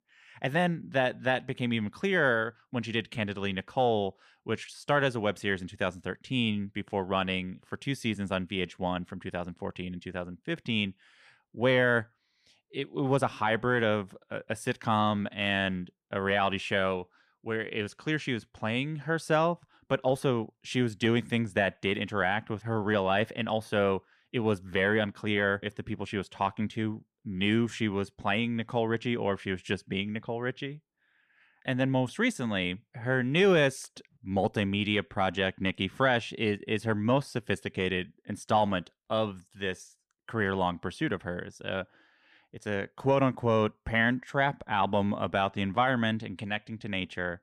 And then that, that became even clearer when she did Candidly Nicole, which started as a web series in 2013 before running for two seasons on VH1 from 2014 and 2015, where it, it was a hybrid of a, a sitcom and a reality show, where it was clear she was playing herself, but also she was doing things that did interact with her real life. And also, it was very unclear if the people she was talking to. Knew she was playing Nicole Richie or if she was just being Nicole Richie, and then most recently her newest multimedia project, Nikki Fresh, is is her most sophisticated installment of this career long pursuit of hers. Uh, it's a quote unquote parent trap album about the environment and connecting to nature,